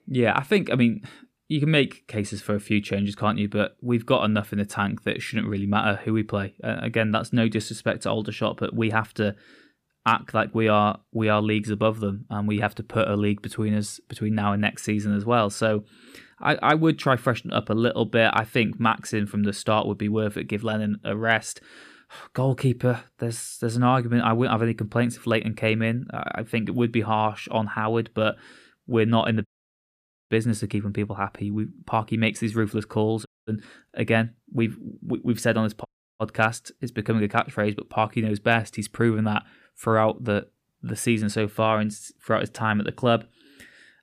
Yeah, I think I mean. You can make cases for a few changes, can't you? But we've got enough in the tank that it shouldn't really matter who we play. Again, that's no disrespect to Aldershot, but we have to act like we are we are leagues above them, and we have to put a league between us between now and next season as well. So, I, I would try freshening up a little bit. I think in from the start would be worth it. Give Lennon a rest. Goalkeeper, there's there's an argument. I wouldn't have any complaints if Leighton came in. I think it would be harsh on Howard, but. We're not in the business of keeping people happy. Parky makes these ruthless calls, and again, we've we've said on this podcast, it's becoming a catchphrase. But Parky knows best. He's proven that throughout the, the season so far, and throughout his time at the club.